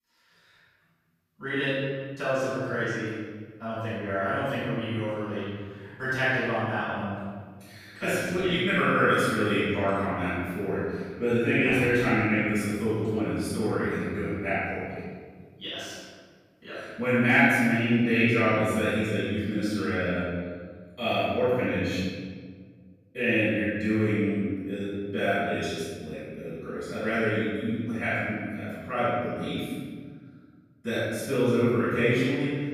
read it. Tell us if we're crazy. I don't think we are. I don't think we're being overly protective on that one, because well, you've never heard us really bark on that before. But the thing no. is, they're trying to make this a focal point of the story, and they're doing that poorly. Yes. Yeah. When Matt's main day job is that he's a youth minister at a uh, orphanage, and you're doing it badly, it's just like oh, gross. I'd rather you have him have a private belief. That spills over occasionally,